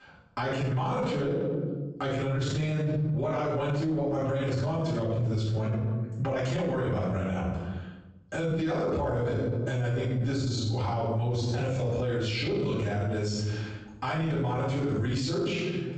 I can monitor it. I can understand what I went through, what my brain has gone through up to this point, but I can't worry about it right now. And the other part of it, and I think this is how most NFL players should look at it is I need to monitor the research.